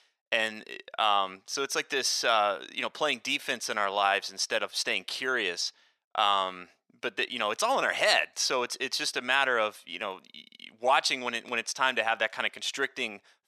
and um, so it's like this. Uh, you know, playing defense in our lives instead of staying curious. Um, but the, you know it's all in our head, so it's it's just a matter of you know watching when it when it's time to have that kind of constricting